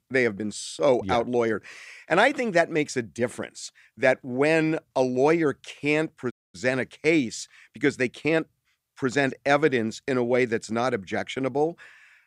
They have been so yeah. outlawed. And I think that makes a difference that when a lawyer can't present a case because they can't present evidence in a way that's not objectionable.